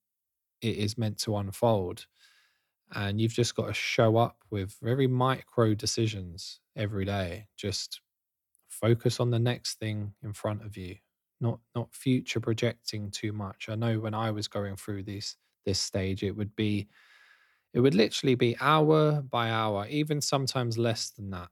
it is meant to unfold. And you've just got to show up with very micro decisions every day. Just focus on the next thing in front of you. Not, not future projecting too much. I know when I was going through this, this stage, it would be, it would literally be hour by hour, even sometimes less than that.